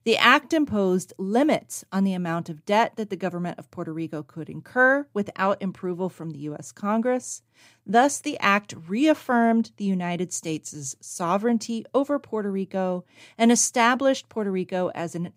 The act imposed limits on the amount of debt that the government of Puerto Rico could incur without approval from the U.S. Congress. Thus, the act reaffirmed the United States' sovereignty over Puerto Rico and established Puerto Rico as an